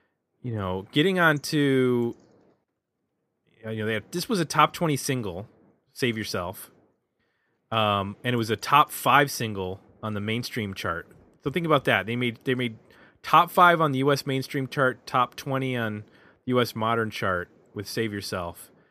you know, getting on to, you know, they have, this was a top 20 single, save yourself, um, and it was a top five single on the mainstream chart. so think about that. they made, they made top five on the us mainstream chart, top 20 on the us modern chart with save yourself,